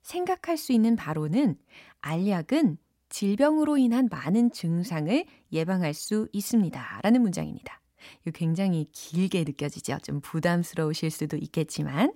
생각할 수 있는 바로는 알약은 질병으로 인한 많은 증상을 예방할 수 있습니다. 라는 문장입니다. 굉장히 길게 느껴지죠. 좀 부담스러우실 수도 있겠지만,